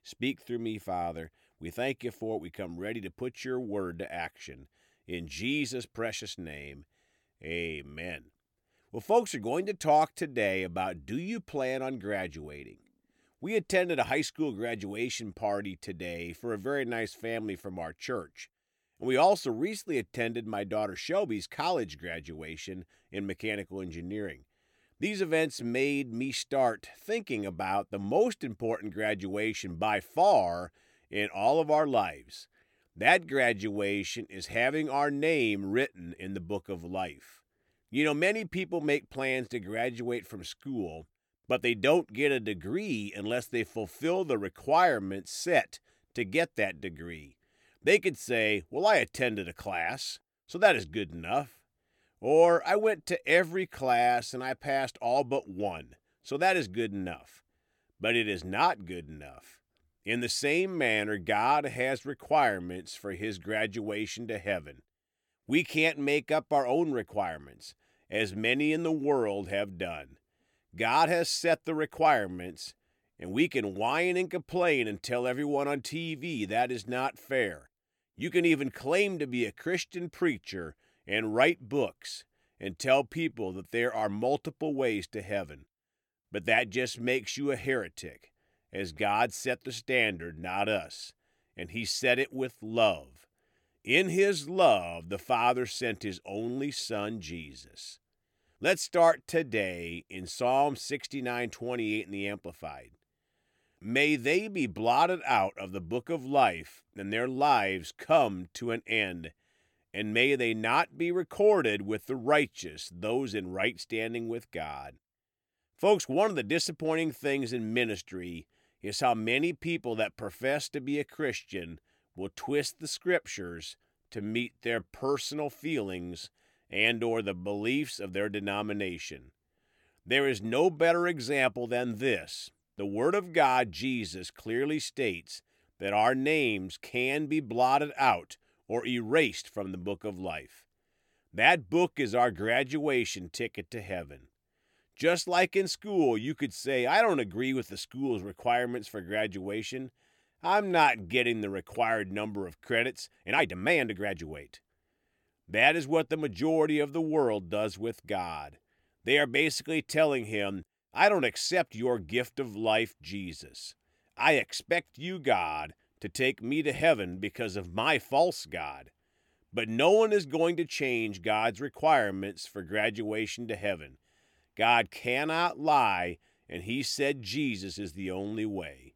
Speak through me, Father. We thank you for it. We come ready to put your word to action in Jesus precious name. Amen. Well folks are going to talk today about do you plan on graduating? we attended a high school graduation party today for a very nice family from our church and we also recently attended my daughter shelby's college graduation in mechanical engineering these events made me start thinking about the most important graduation by far in all of our lives that graduation is having our name written in the book of life. you know many people make plans to graduate from school. But they don't get a degree unless they fulfill the requirements set to get that degree. They could say, Well, I attended a class, so that is good enough. Or, I went to every class and I passed all but one, so that is good enough. But it is not good enough. In the same manner, God has requirements for His graduation to heaven. We can't make up our own requirements, as many in the world have done. God has set the requirements, and we can whine and complain and tell everyone on TV that is not fair. You can even claim to be a Christian preacher and write books and tell people that there are multiple ways to heaven. But that just makes you a heretic, as God set the standard, not us, and He set it with love. In His love, the Father sent His only Son, Jesus. Let's start today in Psalm 69:28 in the amplified. May they be blotted out of the book of life, and their lives come to an end, and may they not be recorded with the righteous, those in right standing with God. Folks, one of the disappointing things in ministry is how many people that profess to be a Christian will twist the scriptures to meet their personal feelings. And or the beliefs of their denomination. There is no better example than this. The Word of God, Jesus, clearly states that our names can be blotted out or erased from the book of life. That book is our graduation ticket to heaven. Just like in school, you could say, I don't agree with the school's requirements for graduation, I'm not getting the required number of credits, and I demand to graduate. That is what the majority of the world does with God. They are basically telling Him, I don't accept your gift of life, Jesus. I expect you, God, to take me to heaven because of my false God. But no one is going to change God's requirements for graduation to heaven. God cannot lie, and He said Jesus is the only way